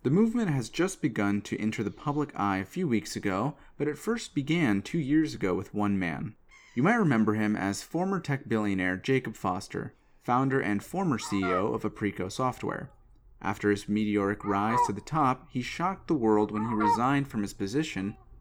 The movement has just begun to enter the public eye a few weeks ago, but it first began two years ago with one man. You might remember him as former tech billionaire Jacob Foster, founder and former CEO of Aprico Software. After his meteoric rise to the top, he shocked the world when he resigned from his position